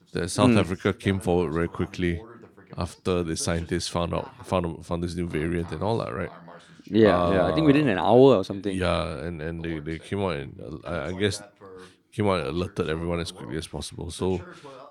that South mm. Africa came forward very quickly after the scientists found out found found this new variant and all that, right? Yeah, uh, yeah. I think within an hour or something. Yeah, and, and they, they came out and uh, I guess came out and alerted everyone as quickly as possible. So